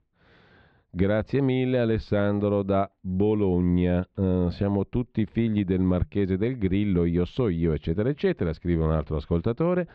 Grazie mille, Alessandro, da Bologna. Eh, siamo tutti figli del marchese del Grillo, io so io, eccetera, eccetera. Scrive un altro ascoltatore,